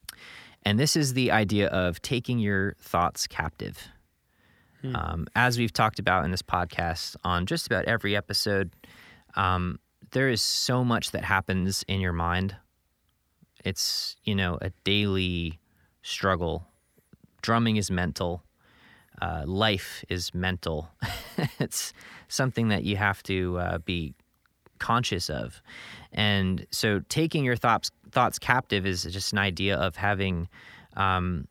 and this is the idea of taking your thoughts captive um, as we've talked about in this podcast on just about every episode, um, there is so much that happens in your mind. It's, you know, a daily struggle. Drumming is mental, uh, life is mental. it's something that you have to uh, be conscious of. And so, taking your thoughts, thoughts captive is just an idea of having, um,